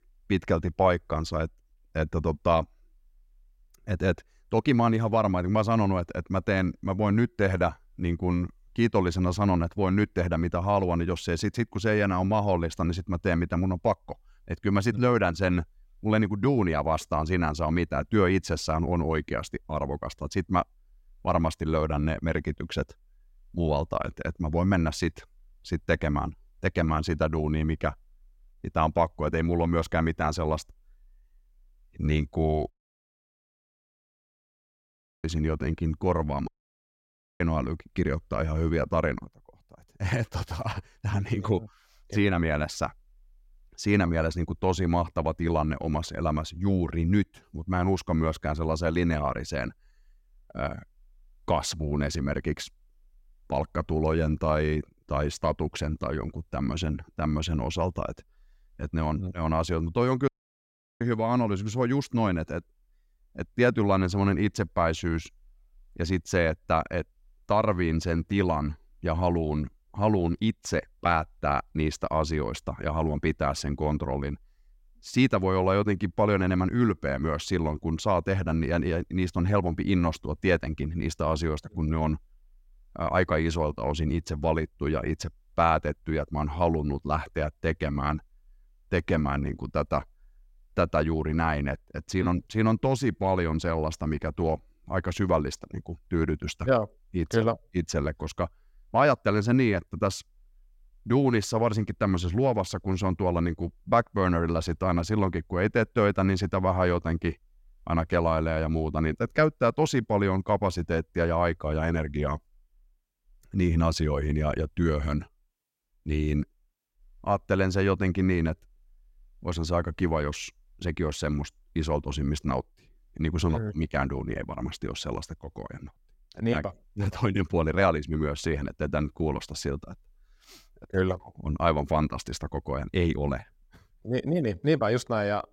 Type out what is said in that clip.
pitkälti paikkansa, että, et, tota, et, et, toki mä oon ihan varma, että mä oon sanonut, että, et mä, teen, mä voin nyt tehdä niin kun, kiitollisena sanon, että voin nyt tehdä mitä haluan, niin jos se ei, sit, sit, kun se ei enää ole mahdollista, niin sitten mä teen mitä mun on pakko. Et kyllä mä sitten löydän sen, mulle niinku duunia vastaan sinänsä on mitä, työ itsessään on oikeasti arvokasta. Sitten mä varmasti löydän ne merkitykset muualta, että mä voin mennä sitten sit tekemään, tekemään, sitä duunia, mikä, mitä on pakko. Et ei mulla ole myöskään mitään sellaista, niin kuin olisin jotenkin korvaamaton Kyllä kirjoittaa ihan hyviä tarinoita kohta. Että... tota, tämä no, niin kuin, et... siinä mielessä, siinä mielessä niin kuin tosi mahtava tilanne omassa elämässä juuri nyt, mutta mä en usko myöskään sellaiseen lineaariseen ö, kasvuun esimerkiksi palkkatulojen tai, tai statuksen tai jonkun tämmöisen, tämmöisen osalta, että et ne, no. ne, on asioita. Mutta toi on kyllä tosi hyvä analyysi, kun se on just noin, että että tietynlainen semmoinen itsepäisyys ja sit se, että, että tarvitsen sen tilan ja haluan itse päättää niistä asioista ja haluan pitää sen kontrollin, siitä voi olla jotenkin paljon enemmän ylpeä myös silloin, kun saa tehdä. ja Niistä on helpompi innostua tietenkin niistä asioista, kun ne on aika isoilta osin itse valittu ja itse päätetty ja että mä oon halunnut lähteä tekemään, tekemään niin kuin tätä tätä juuri näin, että et siinä, mm. on, siinä on tosi paljon sellaista, mikä tuo aika syvällistä niin kuin, tyydytystä yeah, itse, itselle, koska mä ajattelen se niin, että tässä duunissa, varsinkin tämmöisessä luovassa, kun se on tuolla niin backburnerilla aina silloinkin, kun ei tee töitä, niin sitä vähän jotenkin aina kelailee ja muuta, niin että käyttää tosi paljon kapasiteettia ja aikaa ja energiaa niihin asioihin ja, ja työhön, niin ajattelen se jotenkin niin, että voisin aika kiva, jos sekin olisi semmoista isolta osin mistä nauttii. niin kuin sanoit, mm. mikään duuni ei varmasti ole sellaista koko ajan. Näin, näin toinen puoli realismi myös siihen, että tämä kuulosta siltä, että, että on aivan fantastista koko ajan. Ei ole. Ni, niin, niin. niinpä, just näin.